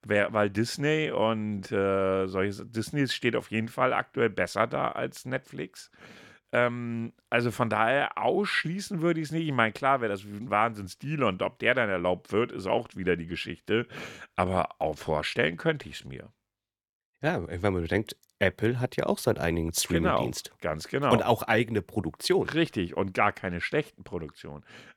Weil Disney und äh, solche, Disney steht auf jeden Fall aktuell besser da als Netflix. Ähm, also von daher, ausschließen würde ich es nicht. Ich meine, klar, wäre das ein wahnsinns und ob der dann erlaubt wird, ist auch wieder die Geschichte. Aber auch vorstellen könnte ich es mir. Ja, wenn man bedenkt. Apple hat ja auch seit einigen streaming genau, ganz genau. Und auch eigene Produktion. Richtig, und gar keine schlechten Produktionen.